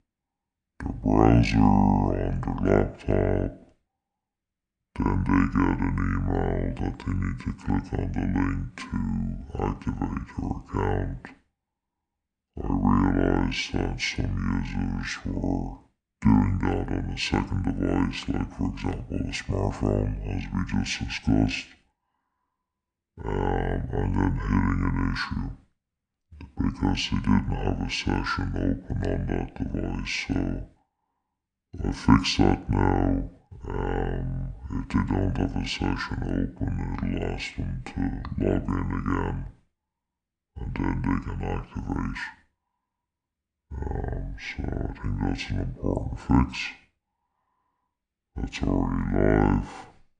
their browser on their laptop, then they get an email that they need to click on the link to activate their account. I realized that some users were doing that on a second device, like, for example, a smartphone, as we just discussed, um, and then hitting an issue because they didn't have a session open on that device. So I fixed that now. Um, if they don't have a session open, it'll ask them to log in again and then they can activate. Um, so I think that's an important fix. That's already live.